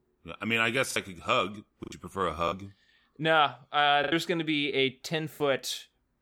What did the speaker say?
I mean, I guess I could hug. Would you prefer a hug? No. Uh, there's going to be a ten foot